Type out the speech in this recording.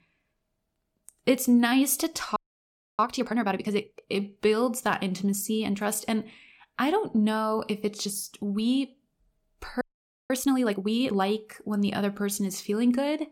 it's nice to talk to your partner about it because it it builds that intimacy and trust and I don't know if it's just we personally like we like when the other person is feeling good